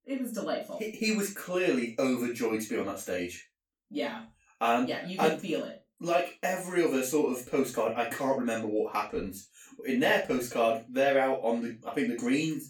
it was delightful. He, he was clearly overjoyed to be on that stage. Yeah, and, yeah, you can and feel it. Like every other sort of postcard, I can't remember what happens in their postcard. They're out on the, I think the greens